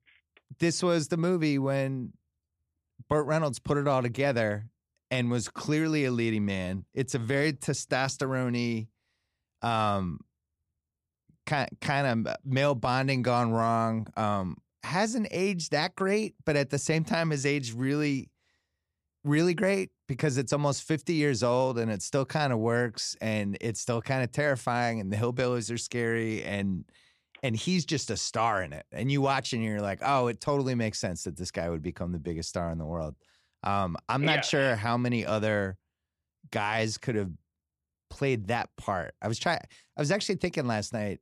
this was the movie when Burt Reynolds put it all together and was clearly a leading man. It's a very testosterone y um, kind, kind of male bonding gone wrong. Um, hasn't aged that great, but at the same time, has aged really, really great because it's almost 50 years old and it still kind of works and it's still kind of terrifying and the hillbillies are scary and. And he's just a star in it. And you watch, and you're like, "Oh, it totally makes sense that this guy would become the biggest star in the world." Um, I'm yeah. not sure how many other guys could have played that part. I was try- I was actually thinking last night